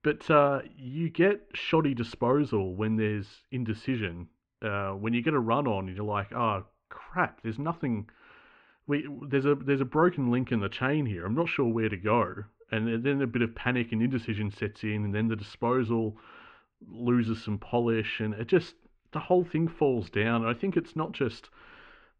But uh, you get shoddy disposal when there's indecision. Uh, when you get a run on, and you're like, "Oh crap! There's nothing." We there's a there's a broken link in the chain here. I'm not sure where to go, and then a bit of panic and indecision sets in, and then the disposal loses some polish, and it just the whole thing falls down. And I think it's not just